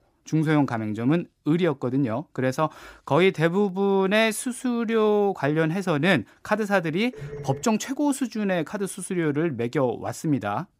중소형 가맹점은 을이었거든요. 그래서 거의 대부분의 수수료 관련해서는 카드사들이 법정 최고 수준의 카드 수수료를 매겨왔습니다.